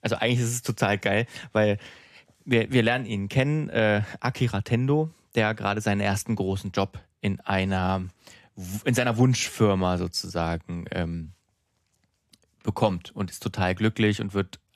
also eigentlich ist es total geil, weil wir, wir lernen ihn kennen, äh, Akira Tendo, der gerade seinen ersten großen Job in einer, in seiner Wunschfirma sozusagen ähm, bekommt und ist total glücklich und wird